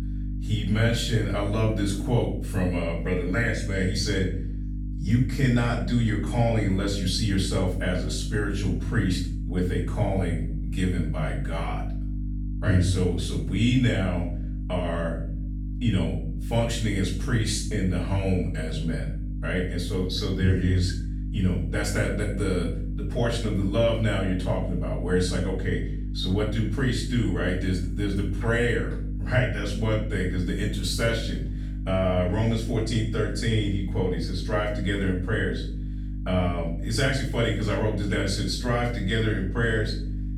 he mentioned, I love this quote from uh brother Lance, man. He said, You cannot do your calling unless you see yourself as a spiritual priest with a calling given by God right mm-hmm. so so we now are you know functioning as priests in the home as men right and so so there mm-hmm. is you know that's that the the portion of the love now you're talking about where it's like okay so what do priests do right there's there's the prayer right that's one thing there's the intercession uh Romans 14 13 he quoted he strive together in prayers um it's actually funny because I wrote this down it said strive together in prayers